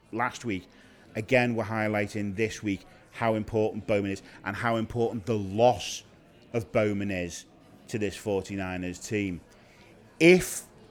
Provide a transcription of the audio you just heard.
last week again we're highlighting this week how important bowman is and how important the loss of bowman is to this 49ers team if